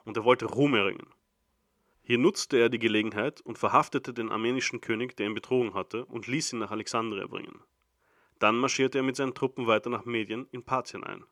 und er wollte Ruhm erringen. Hier nutzte er die Gelegenheit und verhaftete den armenischen König, der ihn betrogen hatte, und ließ ihn nach Alexandria bringen. Dann marschierte er mit seinen Truppen weiter nach Medien in Patien ein.